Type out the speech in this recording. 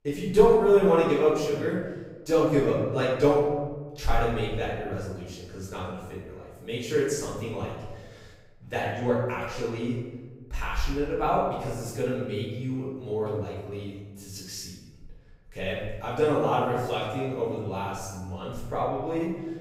If you don't really want to give up sugar, don't give up. Like, don't try to make that your resolution because it's not going to fit in your life. Make sure it's something like that you are actually passionate about because it's going to make you more likely to succeed. Okay. I've done a lot of reflecting over the last month, probably